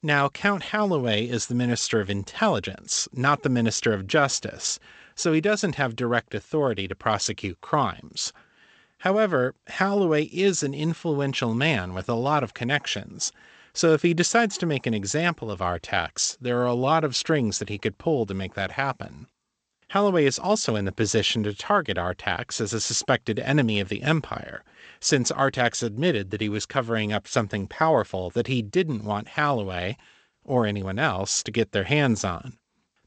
Now Count Halloway is the Minister of Intelligence, not the Minister of Justice. So he doesn't have direct authority to prosecute crimes. However, Halloway is an influential man with a lot of connections, so if he decides to make an example of Artax, there are a lot of strings that he could pull to make that happen. Halloway is also in the position to target Artax as a suspected enemy of the Empire, since Artax admitted that he was covering up something powerful that he didn't want Halloway or anyone else to get their hands on.